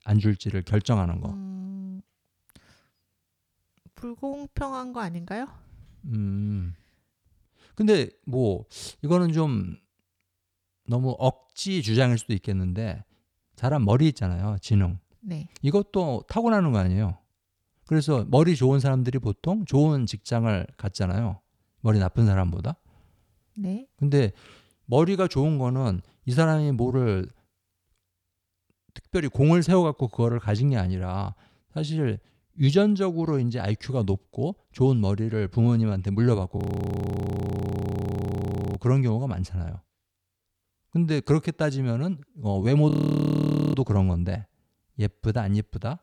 안 줄지를 결정하는 거 음, 불공평한 거 아닌가요? 음. 근데 뭐 이거는 좀 너무 억지 주장일 수도 있겠는데 사람 머리 있잖아요, 지능. 네. 이것도 타고나는 거 아니에요. 그래서 머리 좋은 사람들이 보통 좋은 직장을 갖잖아요. 머리 나쁜 사람보다. 네. 근데 머리가 좋은 거는 이 사람이 뭐를 특별히 공을 세워갖고 그거를 가진 게 아니라 사실 유전적으로 이제 IQ가 높고 좋은 머리를 부모님한테 물려받고 그런 경우가 많잖아요. 근데 그렇게 따지면은 어, 외모도 그런 건데 예쁘다 안 예쁘다